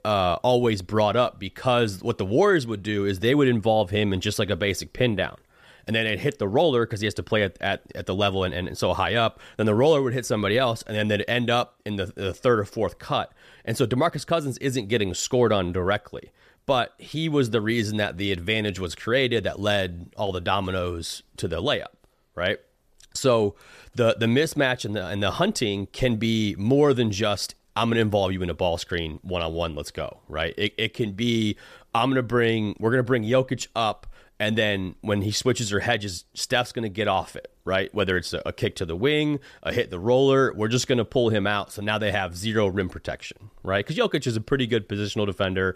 uh, always brought up because what the Warriors would do is they would involve him in just like a basic pin down. And then it hit the roller because he has to play at, at, at the level and, and so high up. Then the roller would hit somebody else, and then they'd end up in the, the third or fourth cut. And so Demarcus Cousins isn't getting scored on directly, but he was the reason that the advantage was created that led all the dominoes to the layup, right? So the, the mismatch and the, and the hunting can be more than just, I'm going to involve you in a ball screen one on one, let's go, right? It, it can be, I'm going to bring, we're going to bring Jokic up. And then when he switches, her hedges, Steph's gonna get off it, right? Whether it's a, a kick to the wing, a hit the roller, we're just gonna pull him out. So now they have zero rim protection, right? Because Jokic is a pretty good positional defender.